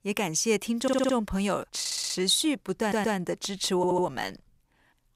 也感谢听众朋友持续不断的支持我们